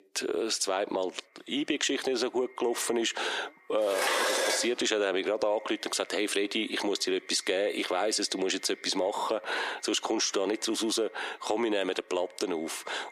das zweite Mal die geschichte nicht so gut gelaufen ist, äh, wo das passiert ist, er hat mich gerade angerufen und gesagt, hey Freddy, ich muss dir etwas geben, ich weiss es, du musst jetzt etwas machen, sonst kommst du da nicht raus raus, komm, ich nehme den Platten auf.